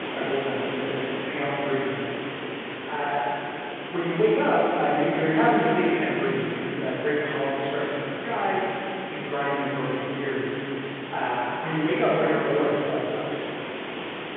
uh, golden ending. You have to t- hang out in the dreamlands. Uh, when you wake up, uh, you're, you're having the same kind of dreams these uh, great columns stretching up in the sky, these grinding and broken gears. Um, when you wake up, one of your molars falls out.